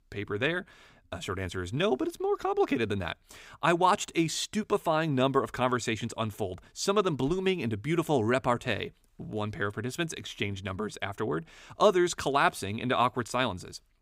paper there. A short answer is no, but it's more complicated than that. I watched a stupefying number of conversations unfold, some of them blooming into beautiful repartee. One pair of participants exchanged numbers afterward, others collapsing into awkward silences